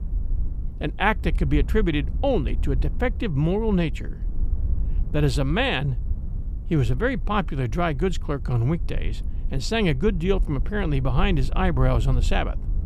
an act that could be attributed only to a defective moral nature. That as a man he was a very popular dry goods clerk on weekdays and sang a good deal from apparently behind his eyebrows on the Sabbath.